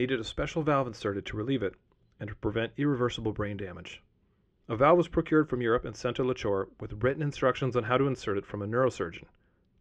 a special valve inserted to relieve it and to prevent irreversible brain damage. A valve was procured from Europe and sent to Lachore with written instructions on how to insert it from a neurosurgeon.